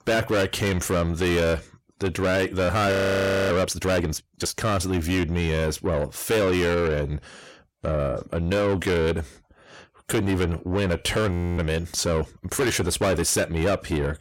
back where I came from the uh, the drag the higher ups the dragons just constantly viewed me as well failure and uh, a no good couldn't even win a tournament so I'm pretty sure that's why they set me up here